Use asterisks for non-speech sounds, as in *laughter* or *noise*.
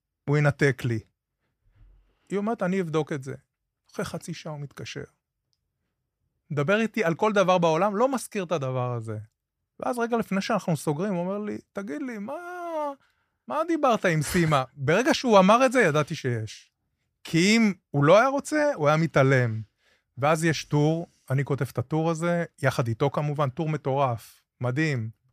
הוא ינתק לי. היא אומרת, אני אבדוק את זה. אחרי חצי שעה הוא מתקשר. מדבר איתי על כל דבר בעולם, לא מזכיר את הדבר הזה. ואז רגע לפני שאנחנו סוגרים, הוא אומר לי, תגיד לי, מה, מה דיברת עם סימה? *laughs* ברגע שהוא אמר את זה, ידעתי שיש. כי אם הוא לא היה רוצה, הוא היה מתעלם. ואז יש טור, אני כותב את הטור הזה, יחד איתו כמובן, טור מטורף, מדהים,